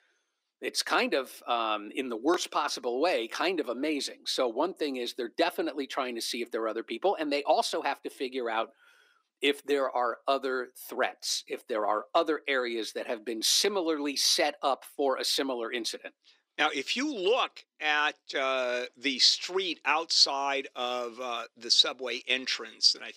it's kind of, um, in the worst possible way, kind of amazing. So, one thing is they're definitely trying to see if there are other people, and they also have to figure out if there are other threats, if there are other areas that have been similarly set up for a similar incident. Now, if you look at uh, the street outside of uh, the subway entrance, and I